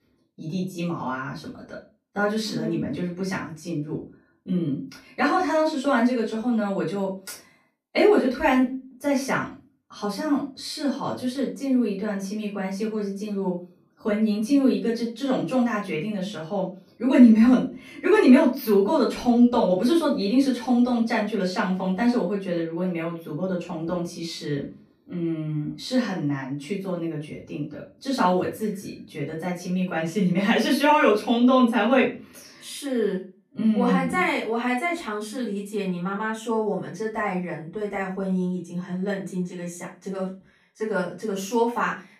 一地鸡毛啊什么的，然后就使得你们就是不想要进入。嗯，嗯然后她当时说完这个之后呢，我就，哎，我就突然。”在想，好像是好，就是进入一段亲密关系，或者是进入婚姻，进入一个这这种重大决定的时候，如果你没有，如果你没有足够的冲动，我不是说一定是冲动占据了上风，但是我会觉得，如果你没有足够的冲动，其实，嗯，是很难去做那个决定的。至少我自己觉得，在亲密关系里面，还是需要有冲动才会是。嗯、我还在我还在尝试理解你妈妈说我们这代人对待婚姻已经很冷静这个想这个这个这个说法